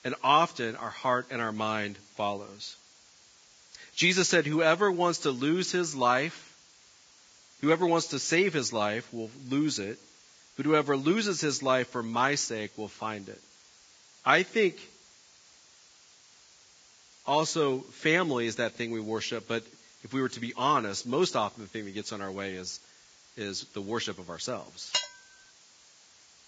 and often our heart and our mind follows jesus said whoever wants to lose his life whoever wants to save his life will lose it but whoever loses his life for my sake will find it. I think also family is that thing we worship. But if we were to be honest, most often the thing that gets on our way is, is the worship of ourselves.